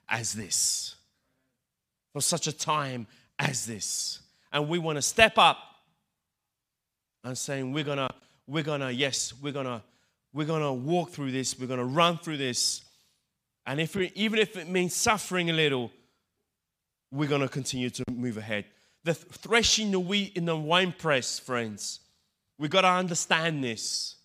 as this, for such a time as this. And we want to step up and saying we're gonna, we're gonna, yes, we're gonna, we're gonna walk through this. We're gonna run through this, and if we, even if it means suffering a little, we're gonna continue to move ahead. The threshing the wheat in the wine press, friends. We gotta understand this,